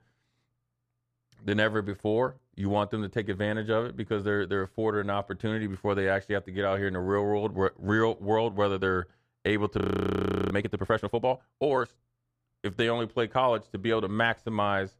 than ever before. You want them to take advantage of it because they're they're afforded an opportunity before they actually have to get out here in the real world. Re- real world, whether they're able to make it to professional football or if they only play college to be able to maximize